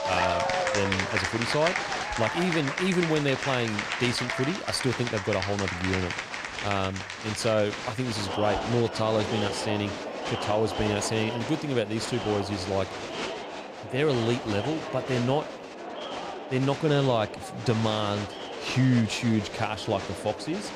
them as a footy side. Like even even when they're playing decent footy, I still think they've got a whole other gear in them. Um, and so I think this is great. mulatalo has been outstanding. Katawa's been outstanding. And the good thing about these two boys is like. They're elite level, but they're not. They're not going to like demand huge, huge cash like the Fox is,